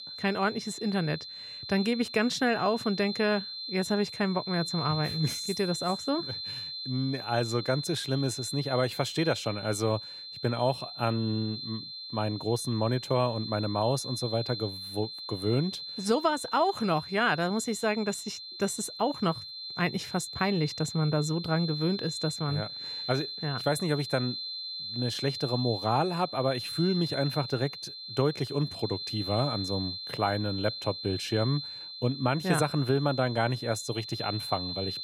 Kein ordentliches Internet. Dann gebe ich ganz schnell auf und denke, jetzt habe ich keinen Bock mehr zum Arbeiten. Geht dir das auch so? Also ganz so schlimm ist es nicht, aber ich verstehe das schon. Also ich bin auch an. Meinen großen Monitor und meine Maus und so weiter gewoh- gewöhnt. So war es auch noch, ja. Da muss ich sagen, dass ich, das ist auch noch eigentlich fast peinlich, dass man da so dran gewöhnt ist, dass man. Ja. Also ja. ich weiß nicht, ob ich dann eine schlechtere Moral habe, aber ich fühle mich einfach direkt deutlich unproduktiver an so einem kleinen Laptop-Bildschirm. Und manche ja. Sachen will man dann gar nicht erst so richtig anfangen, weil ich,